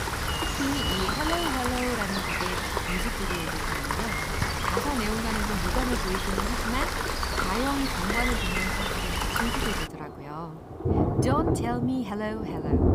특히 이 Hello Hello라는 곡의 뮤직 비디오를 보면요 가사 내용과는 좀 무관해 보이기는 하지만 자연 경관을 보면서 되게 즐기게 되더라고요. Don't tell me hello hello